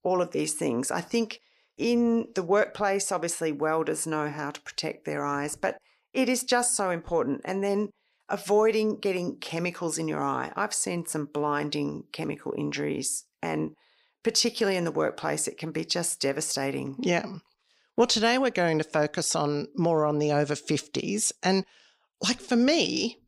all of these things. I think in the workplace, obviously, welders know how to protect their eyes, but it is just so important. And then Avoiding getting chemicals in your eye. I've seen some blinding chemical injuries, and particularly in the workplace, it can be just devastating. Yeah. Well, today we're going to focus on more on the over 50s. And like for me,